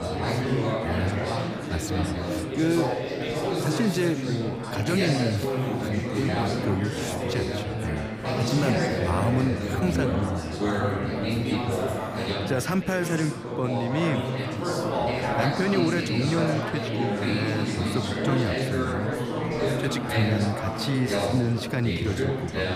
예, 맞습니다. 그, 사실 이제, 뭐, 가정에 있는 분들은 그러기 쉽지 않죠. 예, 하지만 마음은 항상 이분과 같을 거예요. 예. 자, 3846번님이, 남편이 올해 정년 퇴직인데 벌써 걱정이 앞서네요. 퇴직하면 같이 쓰는 시간이 길어질 것